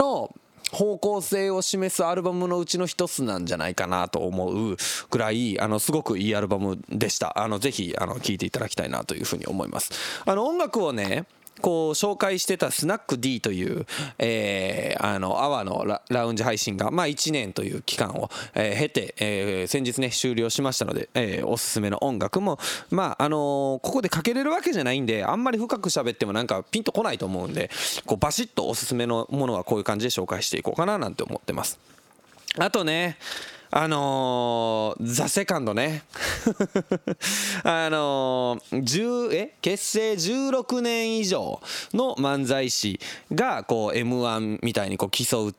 。方向性を示すアルバムのうちの一つなんじゃないかなと思うくらいあのすごくいいアルバムでした。あのぜひあの聴いていただきたいなというふうに思います。あの音楽をねこう紹介してた「スナック d という、えー、あのアワーのラ,ラウンジ配信が、まあ、1年という期間を経て、えー、先日ね終了しましたので、えー、おすすめの音楽も、まああのー、ここでかけれるわけじゃないんであんまり深く喋ってもなんかピンとこないと思うんでこうバシッとおすすめのものはこういう感じで紹介していこうかななんて思ってます。あとねあのー『THESECOND』セカンドね 、あのー、え結成16年以上の漫才師が m 1みたいにこう競うっ